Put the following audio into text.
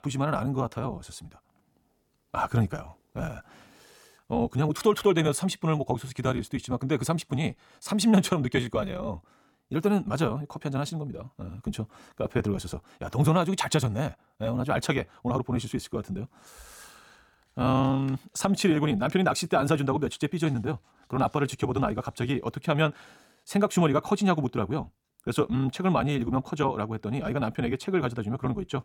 않은 것 같아요. 썼습니다. 아, 그러니까요. 네. 어, 그냥 뭐, 투덜투덜 되면서 30분을 뭐, 거기서 기다릴 수도 있지만, 근데 그 30분이 30년처럼 느껴질 거 아니에요. 이럴 때는 맞아요. 커피 한잔 하시는 겁니다. 아, 근처 카페에 들어가셔서. 야, 동선아, 아주 잘짜셨네 오늘 아주 알차게 오늘 하루 보내실 수 있을 것 같은데요. 음, 3719님. 남편이 낚싯대 안 사준다고 며칠째 삐져 있는데요. 그런 아빠를 지켜보던 아이가 갑자기 어떻게 하면 생각 주머니가 커지냐고 묻더라고요. 그래서 음 책을 많이 읽으면 커져라고 했더니 아이가 남편에게 책을 가져다주며 그러는 거 있죠.